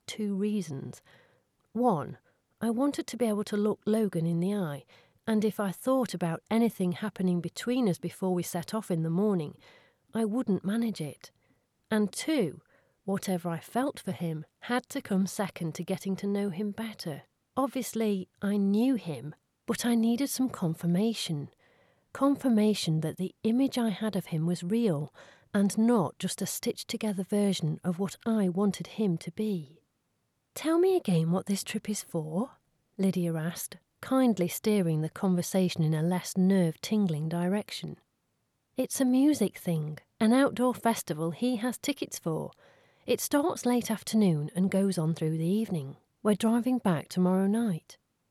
two reasons. One, I wanted to be able to look Logan in the eye. And if I thought about anything happening between us before we set off in the morning, I wouldn't manage it. And two, whatever I felt for him had to come second to getting to know him better. Obviously, I knew him, but I needed some confirmation confirmation that the image I had of him was real and not just a stitched together version of what I wanted him to be. Tell me again what this trip is for, Lydia asked kindly steering the conversation in a less nerve tingling direction. It's a music thing, an outdoor festival he has tickets for. It starts late afternoon and goes on through the evening. We're driving back tomorrow night.